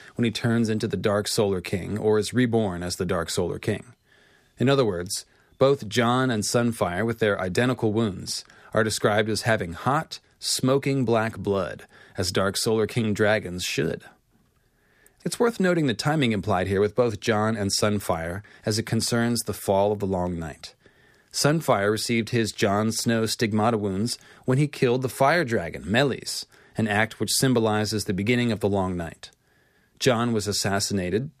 when he turns into the Dark Solar King or is reborn as the Dark Solar King. In other words, both John and Sunfire, with their identical wounds, are described as having hot, smoking black blood, as Dark Solar King dragons should. It's worth noting the timing implied here with both John and Sunfire as it concerns the fall of the Long Night. Sunfire received his John Snow stigmata wounds when he killed the fire dragon, Melis, an act which symbolizes the beginning of the Long Night. John was assassinated